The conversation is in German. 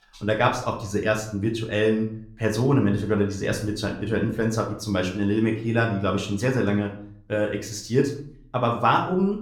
Und da gab es auch diese ersten virtuellen Personen, im Endeffekt, oder diese ersten virtuellen, virtuellen Influencer, wie zum Beispiel eine Lil McKela, die, glaube ich, schon sehr, sehr lange äh, existiert. Aber warum.